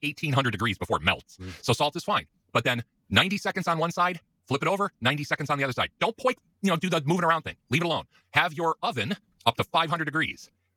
1800 degrees before it melts. Hmm. So, salt is fine. But then, 90 seconds on one side, flip it over, 90 seconds on the other side. Don't poik, you know, do the moving around thing. Leave it alone. Have your oven up to 500 degrees.